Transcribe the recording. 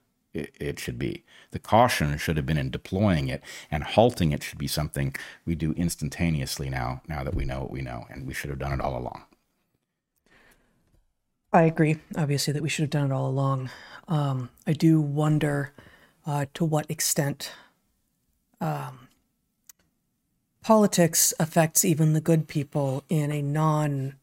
it should be. The caution should have been in deploying it, and halting it should be something we do instantaneously now. Now that we know what we know, and we should have done it all along. I agree, obviously, that we should have done it all along. Um, I do wonder. Uh, to what extent um, politics affects even the good people in a non-